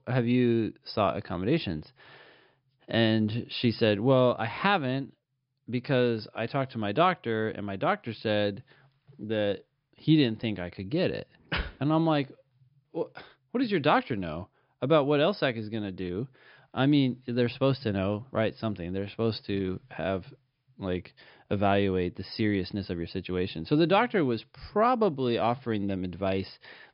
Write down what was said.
have you sought accommodations? And she said, Well, I haven't because I talked to my doctor and my doctor said that he didn't think I could get it. and I'm like, well, What does your doctor know about what LSAC is going to do? I mean, they're supposed to know, right? Something. They're supposed to have like evaluate the seriousness of your situation. So the doctor was probably offering them advice.